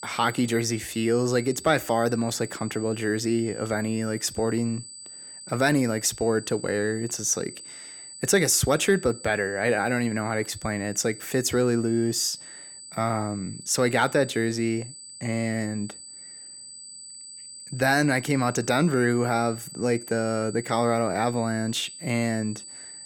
hockey jersey feels like it's by far the most like comfortable jersey of any like sporting of any like sport to wear it's just like it's like a sweatshirt but better i, I don't even know how to explain it it's like fits really loose um so i got that jersey and then I came out to Denver, who have like the, the Colorado Avalanche, and